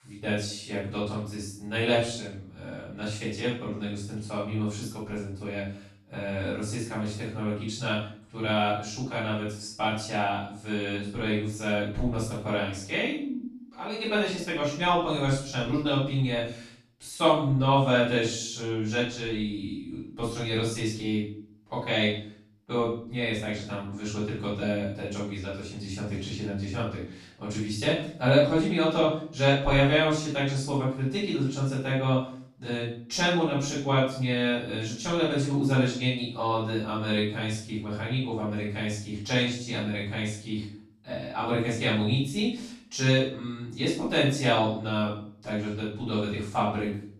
widać, jak dotąd, jest najlepszym na świecie w porównaniu z tym, co mimo wszystko prezentuje rosyjska myśl technologiczna, która szuka nawet wsparcia w zbrojeniówce północno-koreańskiej. Ale nie będę się z tego śmiał, ponieważ słyszałem różne opinie, są nowe też rzeczy, i po stronie rosyjskiej, okej. Okay. Było nie jest tak, że tam wyszły tylko te, te czołgi z lat 80. czy 70. oczywiście, ale chodzi mi o to, że pojawiają się także słowa krytyki dotyczące tego, czemu na przykład nie, że ciągle będziemy uzależnieni od amerykańskich mechaników, amerykańskich części amerykańskich, amerykańskiej amunicji. Czy jest potencjał na także te budowę tych fabryk?